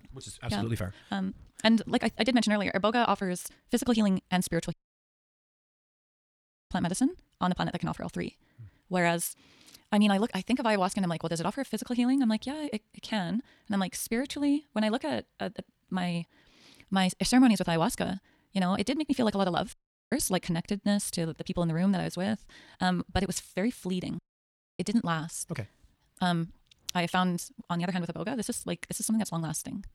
which is absolutely yeah. fair. Um, and like I, I did mention earlier, Erboga offers physical healing and spiritual plant medicine on the planet that can offer all three. Whereas I mean, I look, I think of ayahuasca and I'm like, well, does it offer a physical healing? I'm like, yeah, it, it can. And I'm like, spiritually, when I look at, at, at my, my ceremonies with ayahuasca, you know, it did make me feel like a lot of love, course, like connectedness to the people in the room that I was with. Um, but it was very fleeting. it didn't last. Okay. Um. I found on the other hand with a boga, this is like this is something that's long lasting.